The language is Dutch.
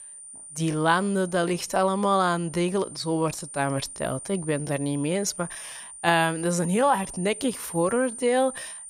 die landen, dat ligt allemaal aan. degelijk... zo wordt het aan verteld. Hè? Ik ben het daar niet mee eens. Maar uh, dat is een heel hardnekkig vooroordeel.